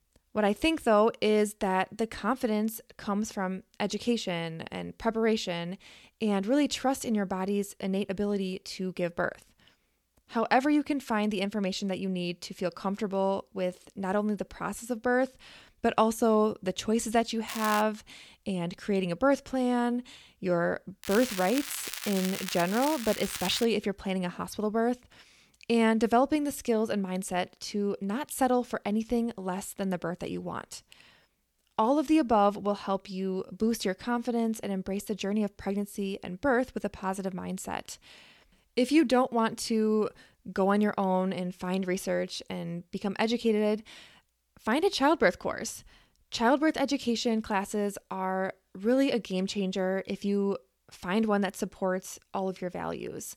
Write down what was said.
What I think though is that the confidence comes from education and preparation and really trust in your body's innate ability to give birth. However, you can find the information that you need to feel comfortable with not only the process of birth, but also the choices that you have and creating a birth plan, your birth rights in general, but especially if you're planning a hospital birth, and developing the skills and mindset to not settle for anything less than the birth that you want. All of the above will help you boost your confidence and embrace the journey of pregnancy and birth with a positive mindset. If you don't want to go on your own and find research and become educated, Find a childbirth course. Childbirth education classes are really a game changer if you find one that supports all of your values.